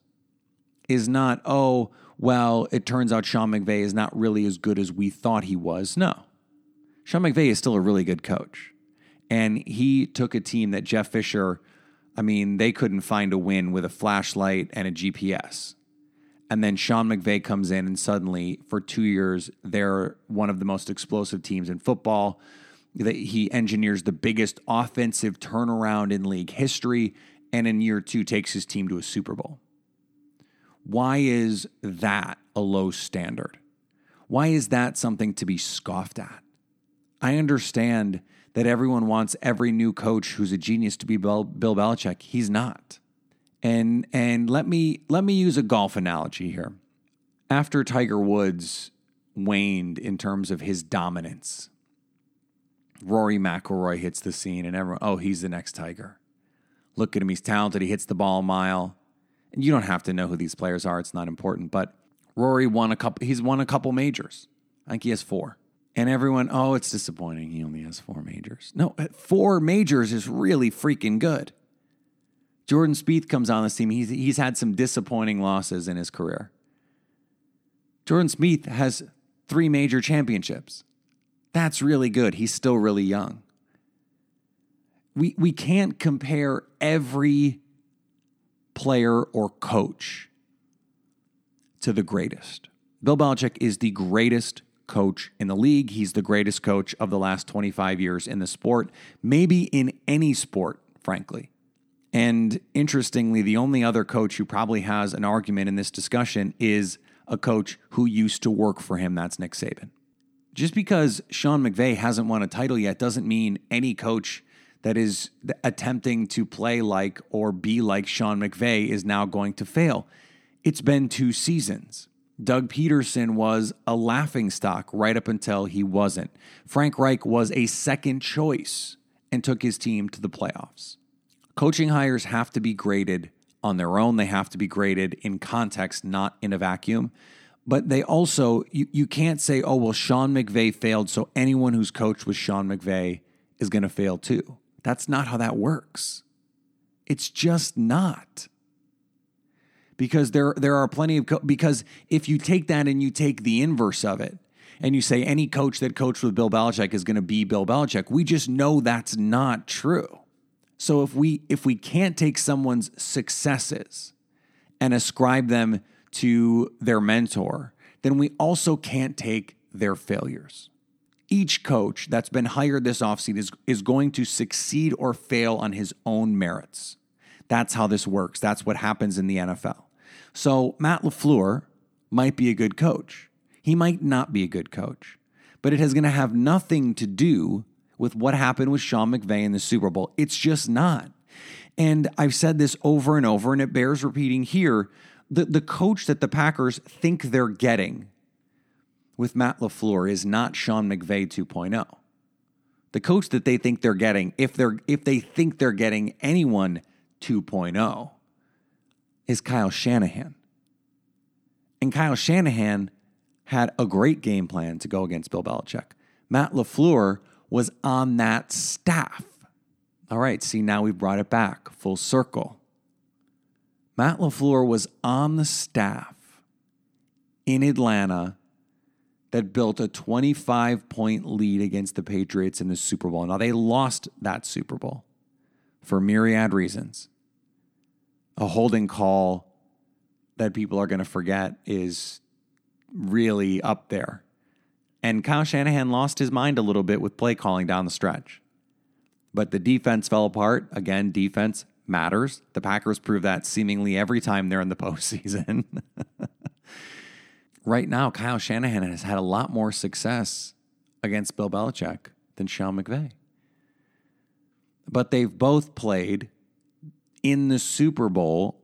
is not oh well it turns out Sean McVay is not really as good as we thought he was no Sean McVay is still a really good coach and he took a team that Jeff Fisher i mean they couldn't find a win with a flashlight and a gps and then Sean McVay comes in and suddenly for 2 years they're one of the most explosive teams in football that he engineers the biggest offensive turnaround in league history and in year two takes his team to a Super Bowl. Why is that a low standard? Why is that something to be scoffed at? I understand that everyone wants every new coach who's a genius to be Bill Belichick. He's not. And, and let, me, let me use a golf analogy here. After Tiger Woods waned in terms of his dominance, Rory McIlroy hits the scene and everyone, oh, he's the next Tiger. Look at him, he's talented, he hits the ball a mile. And you don't have to know who these players are, it's not important, but Rory won a couple, he's won a couple majors. I think he has four. And everyone, oh, it's disappointing, he only has four majors. No, four majors is really freaking good. Jordan Spieth comes on this team, he's, he's had some disappointing losses in his career. Jordan Spieth has three major championships that's really good. He's still really young. We, we can't compare every player or coach to the greatest. Bill Belichick is the greatest coach in the league. He's the greatest coach of the last 25 years in the sport, maybe in any sport, frankly. And interestingly, the only other coach who probably has an argument in this discussion is a coach who used to work for him. That's Nick Saban. Just because Sean McVay hasn't won a title yet doesn't mean any coach that is attempting to play like or be like Sean McVay is now going to fail. It's been two seasons. Doug Peterson was a laughing stock right up until he wasn't. Frank Reich was a second choice and took his team to the playoffs. Coaching hires have to be graded on their own, they have to be graded in context, not in a vacuum. But they also you, you can't say oh well Sean McVay failed so anyone who's coached with Sean McVay is going to fail too. That's not how that works. It's just not because there, there are plenty of co- because if you take that and you take the inverse of it and you say any coach that coached with Bill Belichick is going to be Bill Belichick, we just know that's not true. So if we if we can't take someone's successes and ascribe them. To their mentor, then we also can't take their failures. Each coach that's been hired this offseason is is going to succeed or fail on his own merits. That's how this works. That's what happens in the NFL. So Matt Lafleur might be a good coach. He might not be a good coach. But it is going to have nothing to do with what happened with Sean McVay in the Super Bowl. It's just not. And I've said this over and over, and it bears repeating here. The, the coach that the Packers think they're getting with Matt LaFleur is not Sean McVeigh 2.0. The coach that they think they're getting, if, they're, if they think they're getting anyone 2.0, is Kyle Shanahan. And Kyle Shanahan had a great game plan to go against Bill Belichick. Matt LaFleur was on that staff. All right, see, now we've brought it back full circle. Matt LaFleur was on the staff in Atlanta that built a 25 point lead against the Patriots in the Super Bowl. Now, they lost that Super Bowl for myriad reasons. A holding call that people are going to forget is really up there. And Kyle Shanahan lost his mind a little bit with play calling down the stretch. But the defense fell apart. Again, defense. Matters. The Packers prove that seemingly every time they're in the postseason. right now, Kyle Shanahan has had a lot more success against Bill Belichick than Sean McVay. But they've both played in the Super Bowl